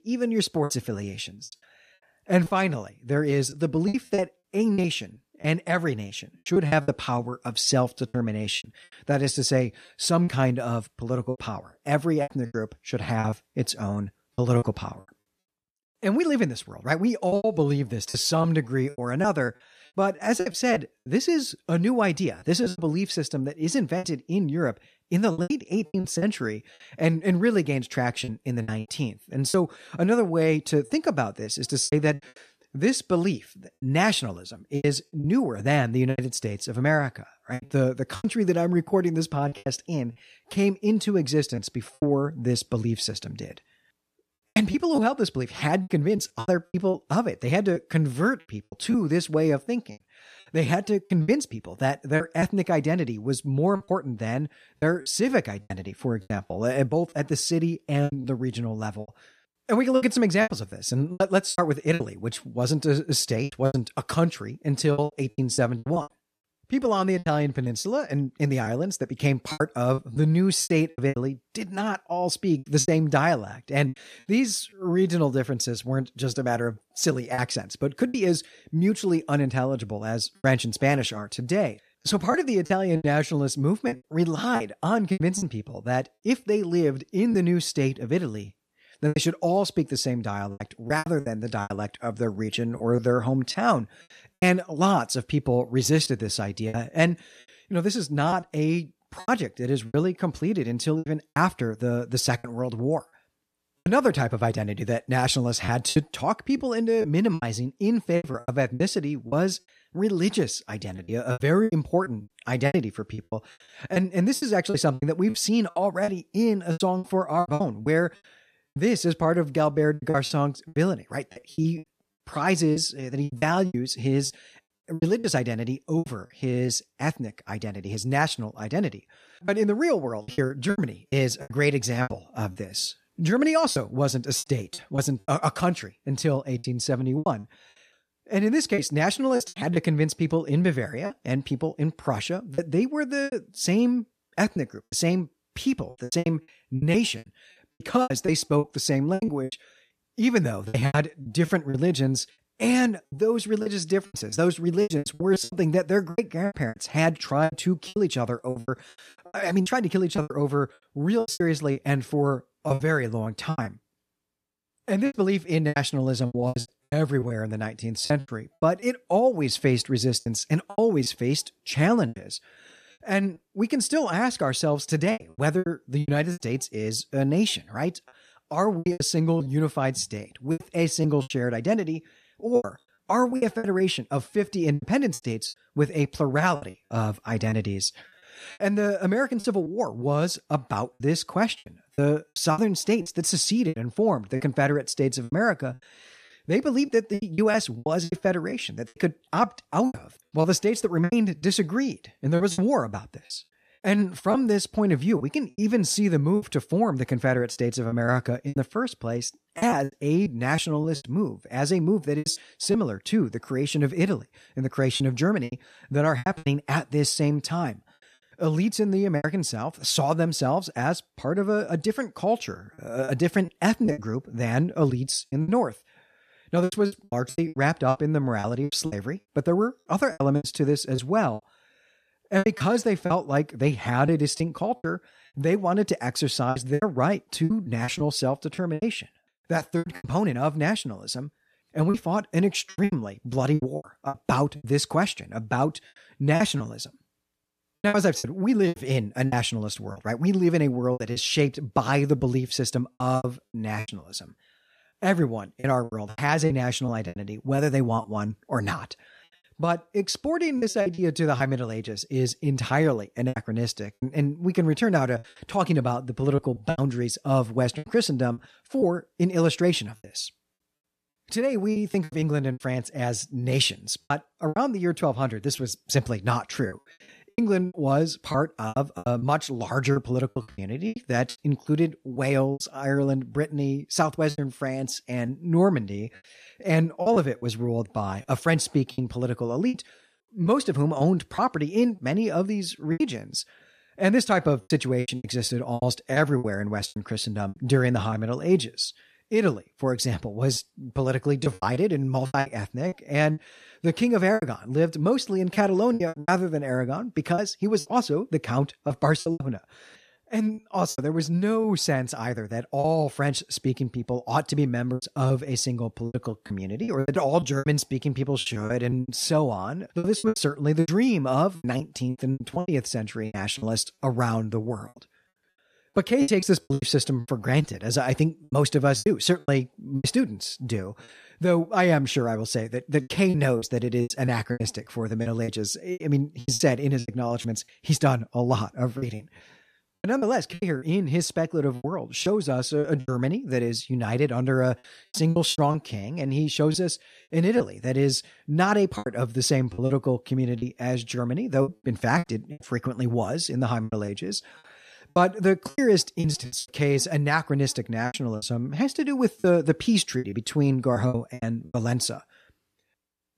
even your sports affiliations. And finally, there is the belief that a nation and every nation should have the power of self-determination. That is to say, some kind of political power. Every ethnic group should have its own political power. And we live in this world, right? We all believe this to some degree or another. But as I've said, this is a new idea. This is a belief system that is invented in Europe in the late 18th century and, and really gains traction in the 19th. And so another way to think about this is to say that this belief, nationalism is newer than the United States of America, right? The, the country that I'm recording this podcast in came into existence before this belief system did. And people who held this belief had to convince other people of it. They had to convert people to this way of thinking. They had to convince people that their ethnic identity was more important than their civic identity, for example, both at the city and the regional level. And we can look at some examples of this. And let, let's start with Italy, which wasn't a state, wasn't a country until 1871. People on the Italian peninsula and in the islands that became part of the new state of Italy did not all speak the same dialect. And these regional differences weren't just a matter of silly accents, but could be as mutually unintelligible as French and Spanish are today. So part of the Italian nationalist movement relied on convincing people that if they lived in the new state of Italy, then they should all speak the same dialect rather than the dialect of their region or their hometown. And lots of people resisted this idea. And, you know, this is not a project that is really completed until even after the, the second world war. Another type of identity that nationalists had to talk people into minimizing in favor of ethnicity was religious identity, a very important identity for people. And, and this is actually something that we've seen already in a song for our bone where this is part of Galbert de Garçon's villainy, right? That he, Prizes that he values his religious identity over his ethnic identity, his national identity. But in the real world here, Germany is a great example of this. Germany also wasn't a state, wasn't a country until 1871. And in this case, nationalists had to convince people in Bavaria and people in Prussia that they were the same ethnic group, the same people, the same nation, because they spoke the same language. Even though they had different religions, and those religious differences, those religions were something that their great grandparents had tried to kill each other over. I mean, tried to kill each other over real seriously and for a very long time. And this belief in nationalism was everywhere in the 19th century, but it always faced resistance and always faced challenges. And we can still ask ourselves today whether the United States is a nation, right? are we a single unified state with a single shared identity or are we a federation of 50 independent states with a plurality of identities and the american civil war was about this question the southern states that seceded and formed the confederate states of america they believed that the us was a federation that they could opt out of while the states that remained disagreed and there was a war about this and from this point of view, we can even see the move to form the Confederate States of America in the first place as a nationalist move, as a move that is similar to the creation of Italy and the creation of Germany that are happening at this same time. Elites in the American South saw themselves as part of a, a different culture, a, a different ethnic group than elites in the North. Now, this was largely wrapped up in the morality of slavery, but there were other elements to this as well. And because they felt like they had a distinct culture, they wanted to exercise their right to national self-determination, that third component of nationalism. And we fought an extremely bloody war about this question, about nationalism. Now, as I've said, we live in a nationalist world, right? We live in a world that is shaped by the belief system of nationalism. Everyone in our world has a national identity, whether they want one or not. But exporting this idea to the high middle ages is entirely anachronistic. And, and we can return now to talking about the political boundaries of Western Christendom for an illustration of this. Today, we think of England and France as nations, but around the year 1200, this was simply not true. England was part of a much larger political community that included Wales, Ireland, Brittany, southwestern France, and Normandy. And all of it was ruled by a French-speaking political elite, most of whom owned property in many of these regions. And this type of situation existed almost everywhere in Western Christendom during the High Middle Ages. Italy, for example, was politically divided and multi-ethnic, and the King of Aragon lived mostly in Catalonia rather than Aragon because he was also the Count of Barcelona. And also, there was no sense either that all French-speaking people ought to be members of a single political community, or that all German-speaking people should, and so on. Though this was certainly the dream of 19th and 20th century nationalists around the world. But Kay takes this belief system for granted, as I think most of us do. Certainly, my students do. Though I am sure I will say that, that Kay knows that it is anachronistic for the Middle Ages. I mean, he's said in his acknowledgements, he's done a lot of reading. But nonetheless, here in his speculative world, shows us a, a Germany that is united under a single strong king. And he shows us an Italy that is not a part of the same political community as Germany, though, in fact, it, it frequently was in the high Middle Ages. But the clearest instance of Kay's anachronistic nationalism has to do with the, the peace treaty between Garho and Valencia.